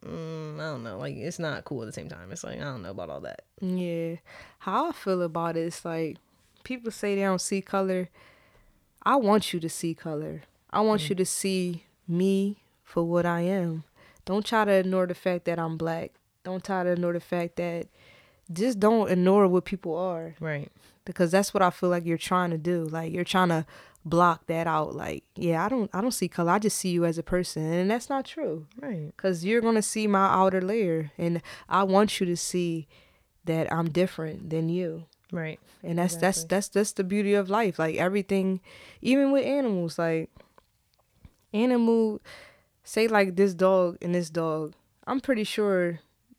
mm, I don't know like it's not cool at the same time. It's like I don't know about all that. Yeah. How I feel about it is like people say they don't see color. I want you to see color. I want mm-hmm. you to see me for what I am. Don't try to ignore the fact that I'm black. Don't try to ignore the fact that just don't ignore what people are. Right. Because that's what I feel like you're trying to do. Like you're trying to block that out. Like, yeah, I don't I don't see color, I just see you as a person. And that's not true. Right. Cause you're gonna see my outer layer. And I want you to see that I'm different than you. Right. And that's exactly. that's that's that's the beauty of life. Like everything, even with animals, like animal Say like this dog and this dog. I'm pretty sure